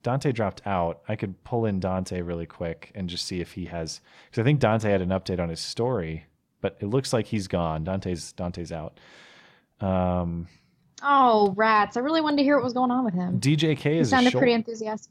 Dante dropped out. I could pull in Dante really quick and just see if he has. Because I think Dante had an update on his story, but it looks like he's gone. Dante's Dante's out. Um, oh rats! I really wanted to hear what was going on with him. DJK sounded a short, pretty